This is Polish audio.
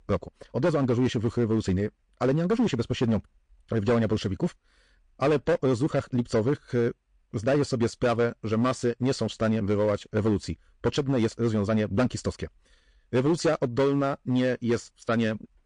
roku. Od razu angażuje się w ruch rewolucyjny, ale nie angażuje się bezpośrednio w działania bolszewików, ale po rozruchach lipcowych zdaje sobie sprawę, że masy nie są w stanie wywołać rewolucji. Potrzebne jest rozwiązanie blankistowskie. Rewolucja oddolna nie jest w stanie